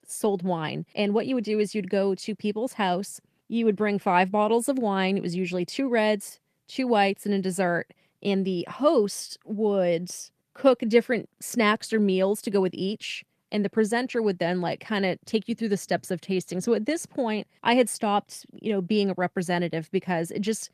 sold wine. And what you would do is you'd go to people's house, you would bring five bottles of wine. It was usually two reds, two whites, and a dessert and the host would cook different snacks or meals to go with each and the presenter would then like kind of take you through the steps of tasting. So at this point, I had stopped, you know, being a representative because it just